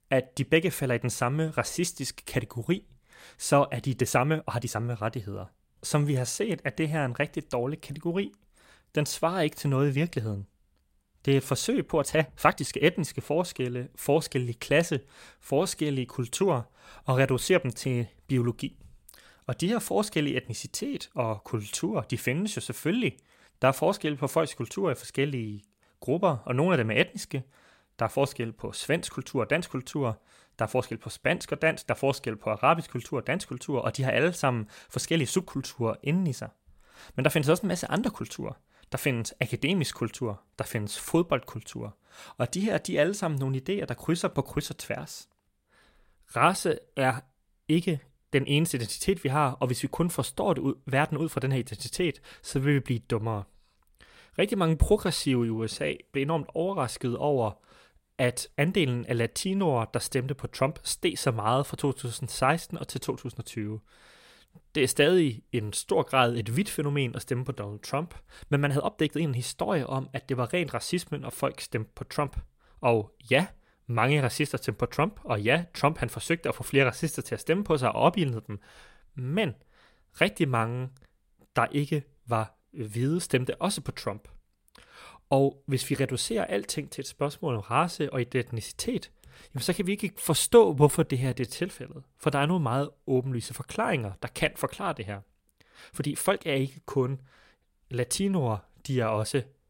at de begge falder i den samme racistiske kategori, så er de det samme og har de samme rettigheder. Som vi har set, at det her er en rigtig dårlig kategori, den svarer ikke til noget i virkeligheden. Det er et forsøg på at tage faktiske etniske forskelle, forskellige klasse, forskellige kultur og reducere dem til biologi. Og de her forskellige etnicitet og kultur, de findes jo selvfølgelig. Der er forskel på folks kultur i forskellige grupper, og nogle af dem er etniske. Der er forskel på svensk kultur og dansk kultur. Der er forskel på spansk og dansk. Der er forskel på arabisk kultur og dansk kultur. Og de har alle sammen forskellige subkulturer inde i sig. Men der findes også en masse andre kulturer. Der findes akademisk kultur, der findes fodboldkultur, og de her de er alle sammen nogle idéer, der krydser på krydser tværs. Rasse er ikke den eneste identitet, vi har, og hvis vi kun forstår verden ud fra den her identitet, så vil vi blive dummere. Rigtig mange progressive i USA blev enormt overrasket over, at andelen af latinorer, der stemte på Trump, steg så meget fra 2016 og til 2020. Det er stadig i en stor grad et hvidt fænomen at stemme på Donald Trump, men man havde opdaget en historie om, at det var rent racisme, og folk stemte på Trump. Og ja, mange racister stemte på Trump, og ja, Trump han forsøgte at få flere racister til at stemme på sig og opbygge dem, men rigtig mange, der ikke var hvide, stemte også på Trump. Og hvis vi reducerer alting til et spørgsmål om race og et etnicitet, Jamen, så kan vi ikke forstå, hvorfor det her er tilfældet. For der er nogle meget åbenlyse forklaringer, der kan forklare det her. Fordi folk er ikke kun latinere, de er også